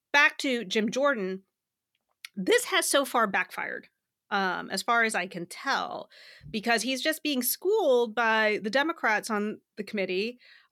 back to Jim Jordan. This has so far backfired. Um, as far as I can tell, because he's just being schooled by the Democrats on the committee,